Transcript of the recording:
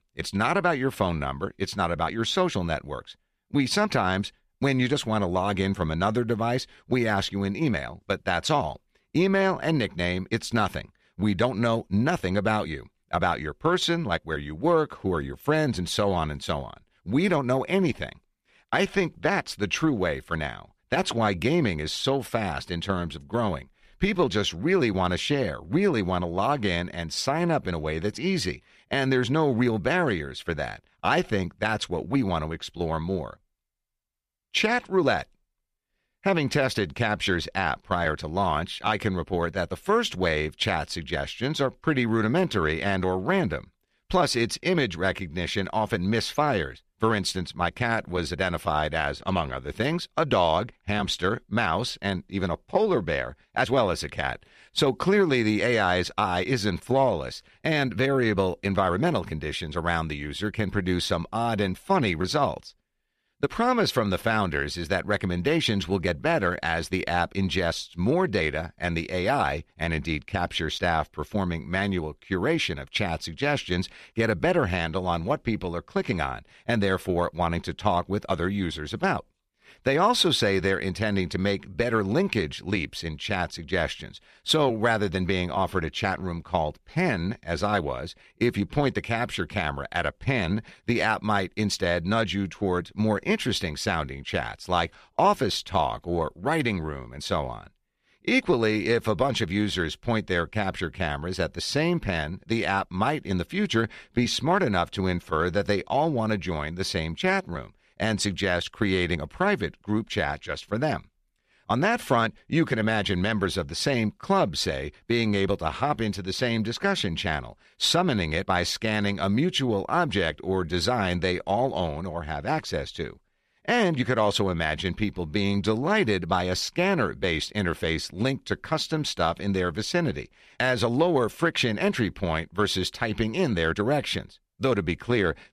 It's not about your phone number. It's not about your social networks. We sometimes, when you just want to log in from another device, we ask you an email, but that's all. Email and nickname, it's nothing. We don't know nothing about you. About your person, like where you work, who are your friends, and so on and so on. We don't know anything. I think that's the true way for now. That's why gaming is so fast in terms of growing. People just really want to share, really want to log in and sign up in a way that's easy. And there's no real barriers for that. I think that's what we want to explore more. Chat roulette. Having tested Capture's app prior to launch, I can report that the first wave chat suggestions are pretty rudimentary and or random. Plus, its image recognition often misfires. For instance, my cat was identified as, among other things, a dog, hamster, mouse, and even a polar bear, as well as a cat. So clearly the AI's eye isn't flawless, and variable environmental conditions around the user can produce some odd and funny results. The promise from the founders is that recommendations will get better as the app ingests more data and the AI and indeed capture staff performing manual curation of chat suggestions get a better handle on what people are clicking on and therefore wanting to talk with other users about. They also say they're intending to make better linkage leaps in chat suggestions. So rather than being offered a chat room called Pen, as I was, if you point the capture camera at a pen, the app might instead nudge you towards more interesting sounding chats like Office Talk or Writing Room, and so on. Equally, if a bunch of users point their capture cameras at the same pen, the app might in the future be smart enough to infer that they all want to join the same chat room. And suggest creating a private group chat just for them. On that front, you can imagine members of the same club, say, being able to hop into the same discussion channel, summoning it by scanning a mutual object or design they all own or have access to. And you could also imagine people being delighted by a scanner based interface linked to custom stuff in their vicinity, as a lower friction entry point versus typing in their directions. Though to be clear,